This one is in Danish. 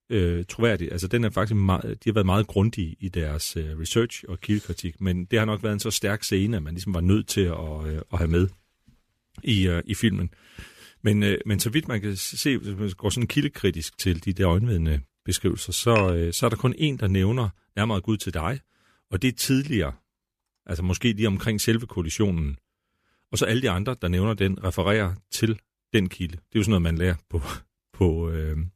øh, troværdig. Altså, den er faktisk meget, De har været meget grundige i deres øh, research og kildekritik, men det har nok været en så stærk scene, at man ligesom var nødt til at, øh, at have med i, øh, i filmen. Men, øh, men så vidt man kan se, hvis man går sådan kildekritisk til de der øjenvedende beskrivelser, så, øh, så er der kun en der nævner Nærmere Gud til dig, og det er tidligere, altså måske lige omkring selve koalitionen og så alle de andre der nævner den refererer til den kilde det er jo sådan noget man lærer på på